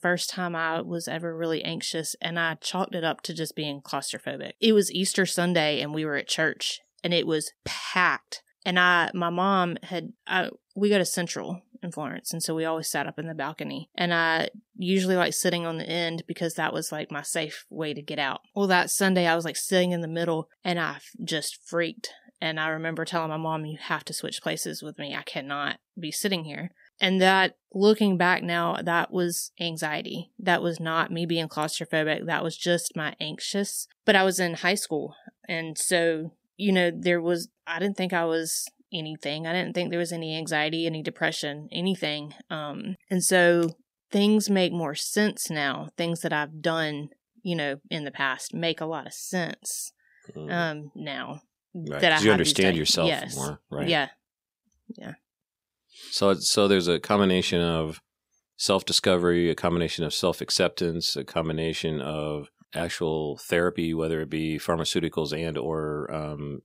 time I was ever really anxious and I chalked it up to just being claustrophobic. It was Easter Sunday and we were at church and it was packed. And I my mom had I, we got a central. In Florence, and so we always sat up in the balcony. And I usually like sitting on the end because that was like my safe way to get out. Well, that Sunday I was like sitting in the middle, and I f- just freaked. And I remember telling my mom, "You have to switch places with me. I cannot be sitting here." And that, looking back now, that was anxiety. That was not me being claustrophobic. That was just my anxious. But I was in high school, and so you know, there was. I didn't think I was anything. I didn't think there was any anxiety, any depression, anything. Um, and so things make more sense now. Things that I've done, you know, in the past make a lot of sense um, now right. that I you have understand yourself yes. more, right? Yeah. Yeah. So so there's a combination of self-discovery, a combination of self-acceptance, a combination of actual therapy whether it be pharmaceuticals and or um,